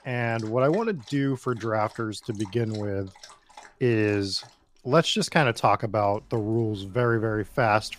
and what i want to do for drafters to begin with is let's just kind of talk about the rules very very fast